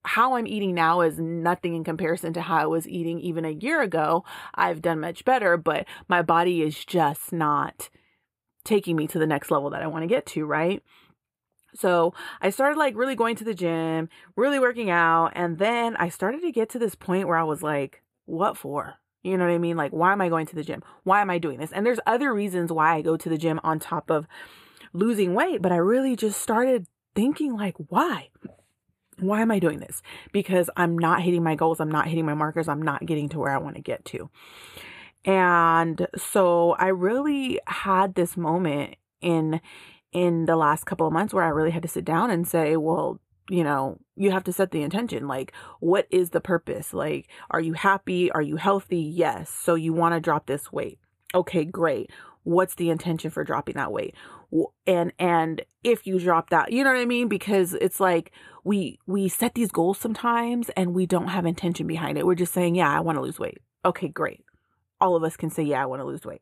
how i'm eating now is nothing in comparison to how i was eating even a year ago i've done much better but my body is just not taking me to the next level that i want to get to right so i started like really going to the gym really working out and then i started to get to this point where i was like what for? You know what I mean like why am I going to the gym? Why am I doing this? And there's other reasons why I go to the gym on top of losing weight, but I really just started thinking like why? Why am I doing this? Because I'm not hitting my goals, I'm not hitting my markers, I'm not getting to where I want to get to. And so I really had this moment in in the last couple of months where I really had to sit down and say, "Well, you know you have to set the intention like what is the purpose like are you happy are you healthy yes so you want to drop this weight okay great what's the intention for dropping that weight and and if you drop that you know what i mean because it's like we we set these goals sometimes and we don't have intention behind it we're just saying yeah i want to lose weight okay great all of us can say yeah i want to lose